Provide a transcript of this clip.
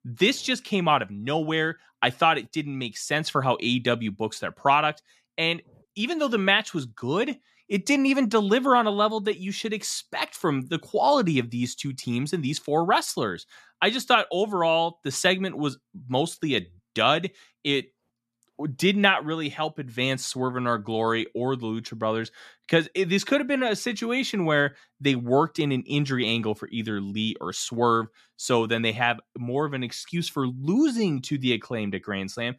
This just came out of nowhere. I thought it didn't make sense for how AEW books their product. And even though the match was good, it didn't even deliver on a level that you should expect from the quality of these two teams and these four wrestlers. I just thought overall the segment was mostly a dud. It did not really help advance Swerve in Our Glory or the Lucha Brothers because it, this could have been a situation where they worked in an injury angle for either Lee or Swerve. So then they have more of an excuse for losing to the acclaimed at Grand Slam,